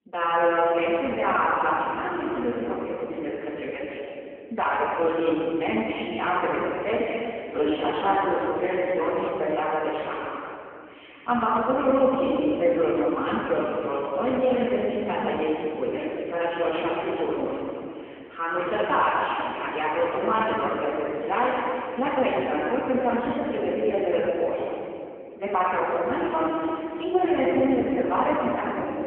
Dar înainte de a afla finalul, trebuie să vorbim puțin despre pregătiri. Da, războiul e iminent și ambele puteri își așează ușurel pionii pe tabla de șah. Ambasadorul Rusiei din Imperiul Otoman, Piotr Tolstoi, e întemnițat la edicule, închisoarea celor șapte turnuri. Hanul Tătar și aliatul otomanilor de Vlad pleacă la Istanbul pentru a începe pregătirile de război, de partea otomanilor, singurele semne de întrebare sunt acum